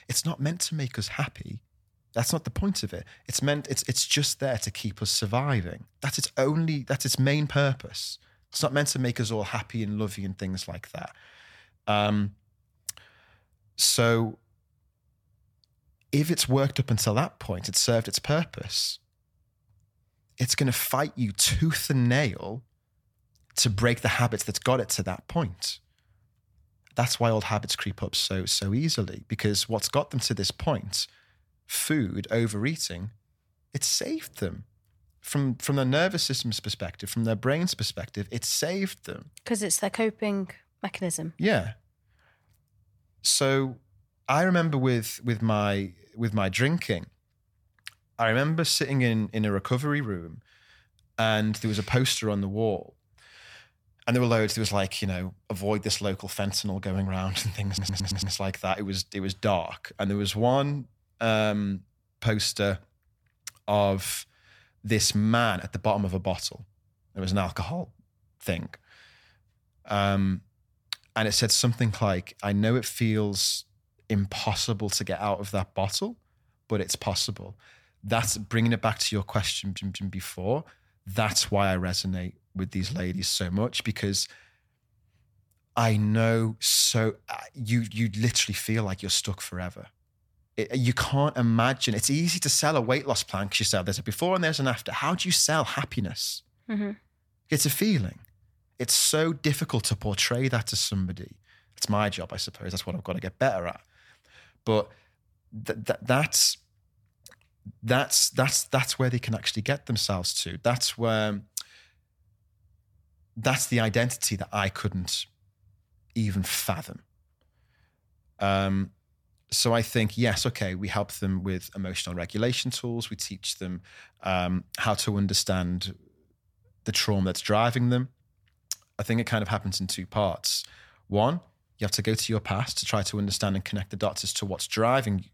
it's not meant to make us happy. That's not the point of it. It's meant, it's it's just there to keep us surviving. That's its only, that's its main purpose. It's not meant to make us all happy and lovely and things like that. Um, so, if it's worked up until that point, it's served its purpose. It's going to fight you tooth and nail to break the habits that's got it to that point. That's why old habits creep up so, so easily, because what's got them to this point food overeating it saved them from from their nervous system's perspective from their brain's perspective it saved them because it's their coping mechanism yeah so i remember with with my with my drinking i remember sitting in in a recovery room and there was a poster on the wall and there were loads there was like you know avoid this local fentanyl going around and things like that it was it was dark and there was one um poster of this man at the bottom of a bottle it was an alcohol thing um, and it said something like i know it feels impossible to get out of that bottle but it's possible that's bringing it back to your question before that's why i resonate with these ladies so much because i know so you you literally feel like you're stuck forever it, you can't imagine. It's easy to sell a weight loss plan because you sell there's a before and there's an after. How do you sell happiness? Mm-hmm. It's a feeling. It's so difficult to portray that to somebody. It's my job, I suppose. That's what I've got to get better at. But th- th- that's that's that's that's where they can actually get themselves to. That's where that's the identity that I couldn't even fathom. Um. So, I think, yes, okay, we help them with emotional regulation tools. We teach them um, how to understand the trauma that's driving them. I think it kind of happens in two parts. One, you have to go to your past to try to understand and connect the dots as to what's driving,